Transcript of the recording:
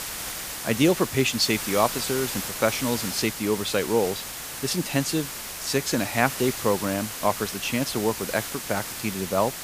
Ideal for patient safety officers and professionals in safety oversight roles, this intensive six and a half day program offers the chance to work with expert faculty to develop